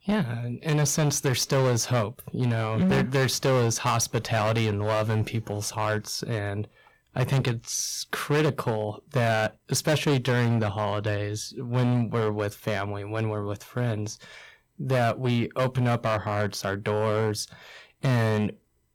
Yeah, in a sense, there still is hope. You know, mm-hmm. there there still is hospitality and love in people's hearts, and I think it's critical that, especially during the holidays, when we're with family, when we're with friends. That we open up our hearts, our doors, and